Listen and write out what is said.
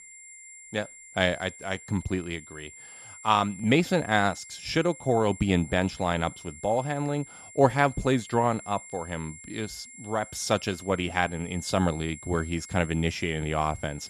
Yeah, I, I I completely agree. Um, mason asks should okoro be in bench lineups with ball handling or have plays drawn up for him if reps such as what he had in, in summer league where he's kind of initiating the offense